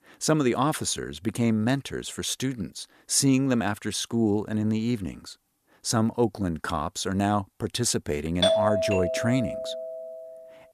some of the officers became mentors for students seeing them after school and in the evenings some oakland cops are now participating in our joy trainings